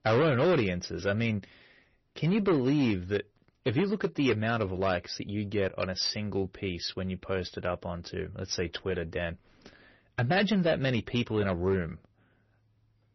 our own audiences. I mean, can you believe that if you look at the amount of likes that you get on a single piece when you post it up onto let's say Twitter Dan, imagine that many people in a room.